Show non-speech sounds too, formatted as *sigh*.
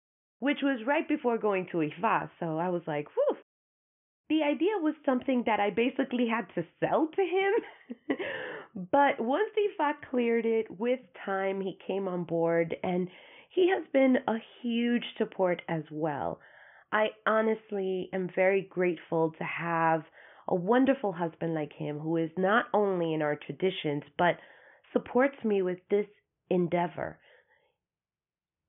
which was right before going to Ifa. So I was like, whew. The idea was something that I basically had to sell to him. *laughs* but once he cleared it with time, he came on board and he has been a huge support as well. I honestly am very grateful to have a wonderful husband like him who is not only in our traditions, but supports me with this endeavor